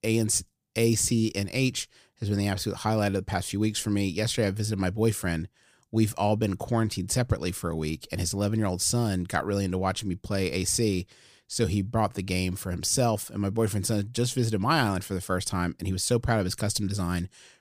A, C, and H has been the absolute highlight of the past few weeks for me. Yesterday, I visited my boyfriend. We've all been quarantined separately for a week, and his 11 year old son got really into watching me play AC. So he brought the game for himself. And my boyfriend's son just visited my island for the first time, and he was so proud of his custom design